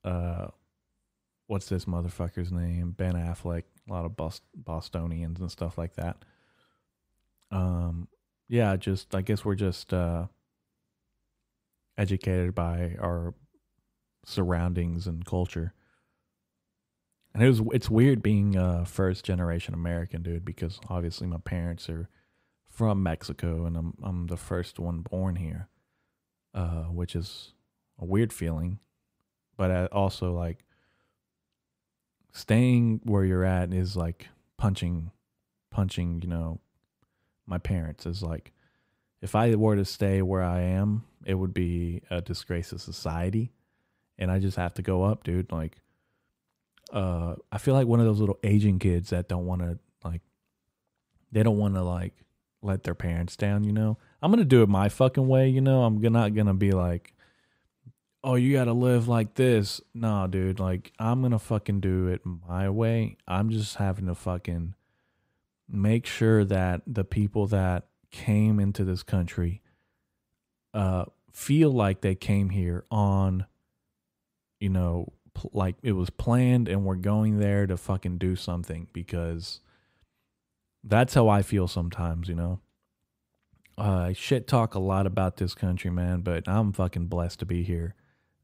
uh What's this motherfucker's name? Ben Affleck, a lot of Bostonians and stuff like that. Um, yeah, just I guess we're just uh, educated by our surroundings and culture. And it was, it's weird being a first generation American dude because obviously my parents are from Mexico and I'm I'm the first one born here, uh, which is a weird feeling, but I also like staying where you're at is like punching punching you know my parents is like if I were to stay where I am it would be a disgrace to society and I just have to go up dude like uh I feel like one of those little aging kids that don't want to like they don't want to like let their parents down you know i'm going to do it my fucking way you know i'm not going to be like Oh, you got to live like this. No, dude, like I'm going to fucking do it my way. I'm just having to fucking make sure that the people that came into this country uh feel like they came here on you know pl- like it was planned and we're going there to fucking do something because that's how I feel sometimes, you know. I uh, shit talk a lot about this country, man, but I'm fucking blessed to be here.